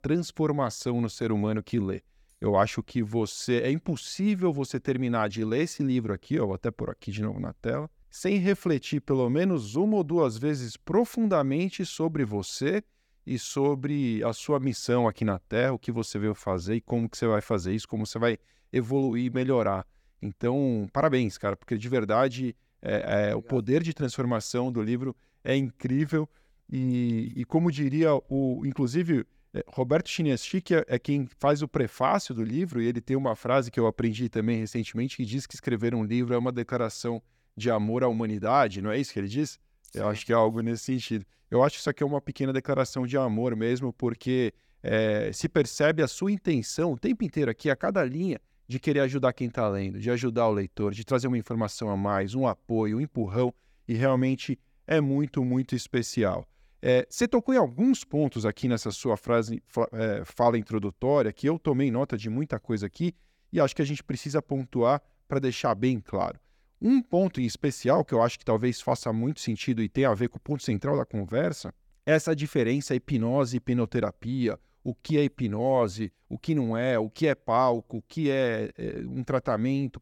transformação no ser humano que lê. Eu acho que você. É impossível você terminar de ler esse livro aqui, ó, até por aqui de novo na tela, sem refletir pelo menos uma ou duas vezes profundamente sobre você e sobre a sua missão aqui na Terra, o que você veio fazer e como que você vai fazer isso, como você vai. Evoluir, melhorar. Então, parabéns, cara, porque de verdade é, é, o poder de transformação do livro é incrível e, e como diria o. Inclusive, Roberto Chinestik é, é quem faz o prefácio do livro e ele tem uma frase que eu aprendi também recentemente que diz que escrever um livro é uma declaração de amor à humanidade, não é isso que ele diz? Sim. Eu acho que é algo nesse sentido. Eu acho que isso aqui é uma pequena declaração de amor mesmo, porque é, se percebe a sua intenção o tempo inteiro aqui, a cada linha. De querer ajudar quem está lendo, de ajudar o leitor, de trazer uma informação a mais, um apoio, um empurrão, e realmente é muito, muito especial. É, você tocou em alguns pontos aqui nessa sua frase, fala, é, fala introdutória, que eu tomei nota de muita coisa aqui, e acho que a gente precisa pontuar para deixar bem claro. Um ponto em especial que eu acho que talvez faça muito sentido e tenha a ver com o ponto central da conversa, é essa diferença hipnose e hipnoterapia. O que é hipnose, o que não é, o que é palco, o que é, é um tratamento,